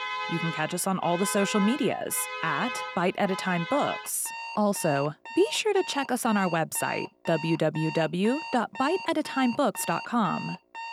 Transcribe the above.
You can catch us on all the social medias at Bite at a Time Books. Also, be sure to check us on our website, www.biteatatimebooks.com.